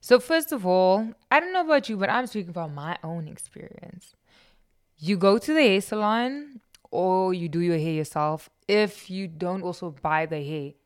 so first of all, i don't know about you, but i'm speaking from my own experience. you go to the hair salon or you do your hair yourself if you don't also buy the hair.